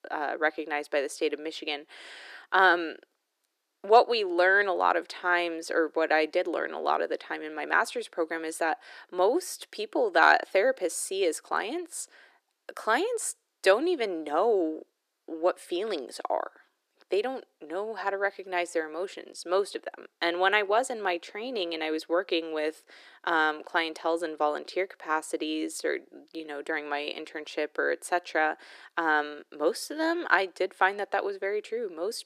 recognized by the state of Michigan um what we learn a lot of times, or what I did learn a lot of the time in my master's program, is that most people that therapists see as clients, clients don't even know what feelings are. They don't know how to recognize their emotions, most of them. And when I was in my training and I was working with um, clientels in volunteer capacities, or you know, during my internship or etc., um, most of them, I did find that that was very true. Most